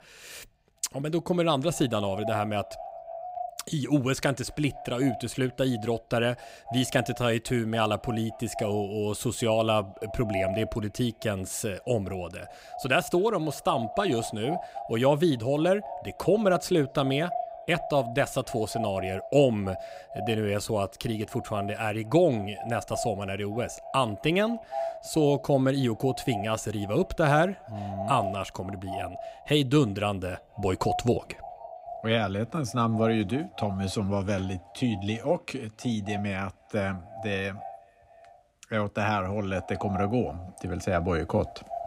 Ja, men då kommer den andra sidan av det, det här med att i OS ska inte splittra och utesluta idrottare. Vi ska inte ta i tur med alla politiska och, och sociala problem. Det är politikens område. Så där står de och stampar just nu. Och jag vidhåller, det kommer att sluta med ett av dessa två scenarier om det nu är så att kriget fortfarande är igång nästa sommar när det är OS. Antingen så kommer IOK tvingas riva upp det här. Mm. Annars kommer det bli en hejdundrande bojkottvåg. Och I ärlighetens namn var det ju du Tommy som var väldigt tydlig och tidig med att det är åt det här hållet det kommer att gå, det vill säga boykott.